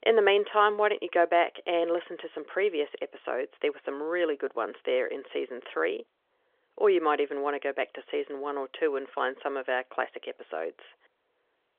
In the meantime, why don't you go back and listen to some previous episodes? There were some really good ones there in season three, or you might even want to go back to season one or two and find some of our classic episodes.